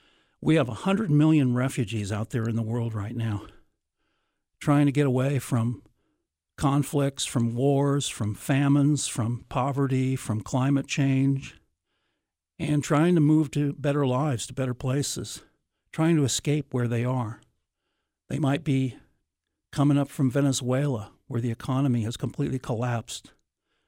We have 100 million refugees out there in the world right now, trying to get away from conflicts, from wars, from famines, from poverty, from climate change, and trying to move to better lives, to better places, trying to escape where they are. They might be coming up from Venezuela, where the economy has completely collapsed